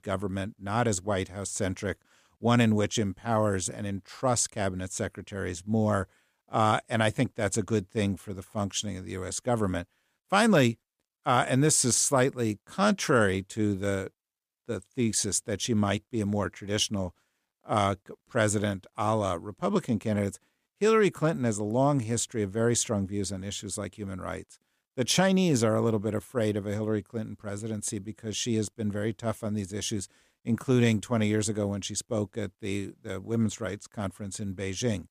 government, not as White House centric. One in which empowers and entrusts cabinet secretaries more. Uh, and I think that's a good thing for the functioning of the US government. Finally, uh, and this is slightly contrary to the the thesis that she might be a more traditional uh, president a la Republican candidates Hillary Clinton has a long history of very strong views on issues like human rights. The Chinese are a little bit afraid of a Hillary Clinton presidency because she has been very tough on these issues. Including 20 years ago when she spoke at the, the women's rights conference in Beijing.